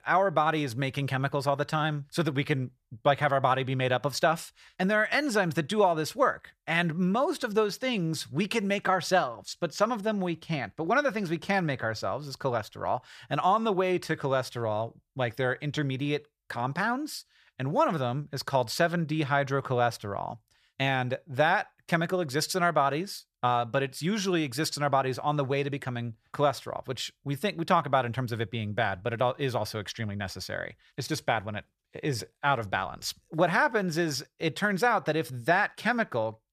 our body is making chemicals all the time so that we can like have our body be made up of stuff, and there are enzymes that do all this work. And most of those things we can make ourselves, but some of them we can't. But one of the things we can make ourselves is cholesterol. And on the way to cholesterol, like there are intermediate compounds, and one of them is called 7-dehydrocholesterol. And that Chemical exists in our bodies, uh, but it usually exists in our bodies on the way to becoming cholesterol, which we think we talk about in terms of it being bad, but it all is also extremely necessary. It's just bad when it is out of balance. What happens is, it turns out that if that chemical